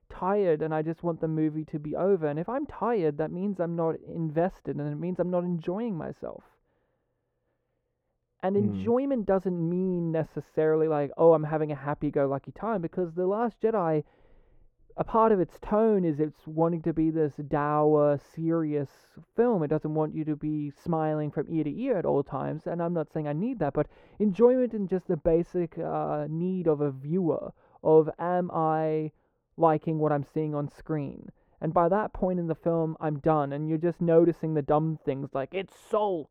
tired and I just want the movie to be over and if I'm tired that means I'm not invested and it means I'm not enjoying myself. And mm. enjoyment doesn't mean necessarily like, oh, I'm having a happy-go-lucky time because the last Jedi, a part of its tone is it's wanting to be this dour serious film it doesn't want you to be smiling from ear to ear at all times and i'm not saying i need that but enjoyment and just the basic uh, need of a viewer of am i liking what i'm seeing on screen and by that point in the film i'm done and you're just noticing the dumb things like it's